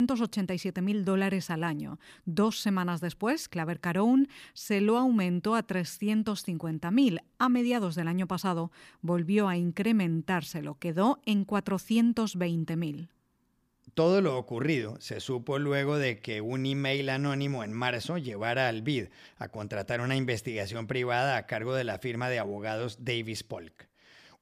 mil dólares al año. Dos semanas después, Claver Carone se lo aumentó a 350 000. A mediados del año pasado volvió a incrementárselo, quedó en 420 mil. Todo lo ocurrido se supo luego de que un email anónimo en marzo llevara al BID a contratar una investigación privada a cargo de la firma de abogados Davis Polk.